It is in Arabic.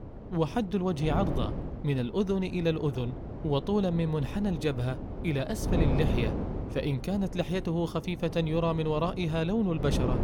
وحد الوجه عرضه من الاذن الى الاذن وطولا من منحنى الجبهه الى اسفل اللحيه فان كانت لحيته خفيفه يرى من ورائها لون البشره